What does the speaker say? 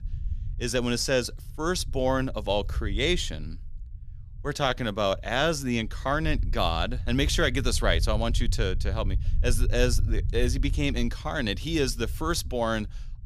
Is that when it says "firstborn of all creation," we're talking about as the incarnate God? And make sure I get this right. So I want you to, to help me. As as the, as he became incarnate, he is the firstborn